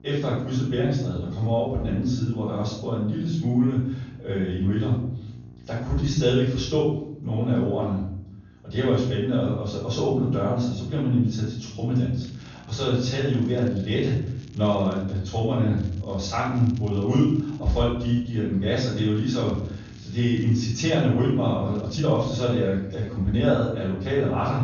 efter at krydse bæringstredet og komme over på den anden side, hvor der også bor en lille smule øh, inuitter, der kunne de stadigvæk forstå nogle af ordene. Og det var jo spændende, og så, og så åbner dørene sig, og så bliver man inviteret til trommedans. Og så er det taget jo ved at lette, når øh, trommerne og sangen bryder ud, og folk de giver den gas, og det er jo lige så så det er inciterende rytmer, og, og tit og ofte så er det akkompagneret af lokale retter,